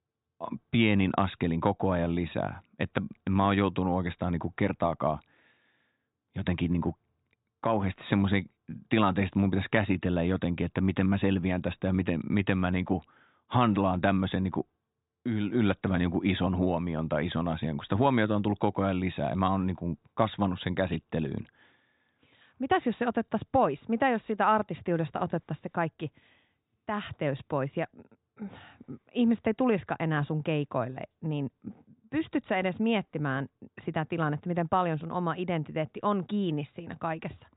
pienin askelin koko ajan lisää. Että mä oon joutunut oikeastaan niin kuin kertaakaan jotenkin niin kuin kauheasti semmoisen tilanteesta, että mun pitäisi käsitellä jotenkin, että miten mä selviän tästä ja miten, miten mä niin kuin Handlaan tämmöisen niin kuin yllättävän ison huomion tai ison asian, kun sitä huomiota on tullut koko ajan lisää ja mä oon niin kasvanut sen käsittelyyn. Mitäs jos se otettaisiin pois? Mitä jos siitä artistiudesta otettaisiin se kaikki tähteys pois ja ihmiset ei tulisikaan enää sun keikoille, niin pystytkö sä edes miettimään sitä tilannetta, miten paljon sun oma identiteetti on kiinni siinä kaikessa?